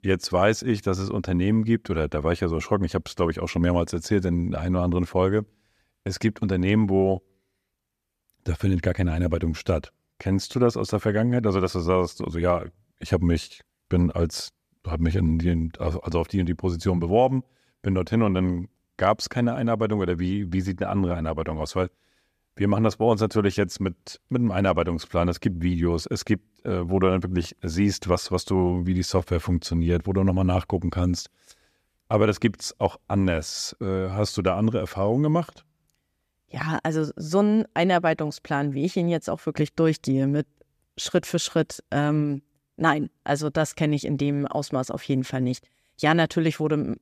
jetzt weiß ich, dass es Unternehmen gibt oder da war ich ja so erschrocken. ich habe es glaube ich auch schon mehrmals erzählt in der einer einen oder anderen Folge. Es gibt Unternehmen, wo da findet gar keine Einarbeitung statt. Kennst du das aus der Vergangenheit? also dass sagst, also, also ja ich habe mich bin als habe mich in die, also auf die und die Position beworben, bin dorthin und dann gab es keine Einarbeitung oder wie wie sieht eine andere Einarbeitung aus weil wir machen das bei uns natürlich jetzt mit, mit einem Einarbeitungsplan. Es gibt Videos, es gibt, äh, wo du dann wirklich siehst, was, was du, wie die Software funktioniert, wo du nochmal nachgucken kannst. Aber das gibt es auch anders. Äh, hast du da andere Erfahrungen gemacht? Ja, also so ein Einarbeitungsplan, wie ich ihn jetzt auch wirklich durchgehe, mit Schritt für Schritt. Ähm, nein, also das kenne ich in dem Ausmaß auf jeden Fall nicht. Ja, natürlich wurde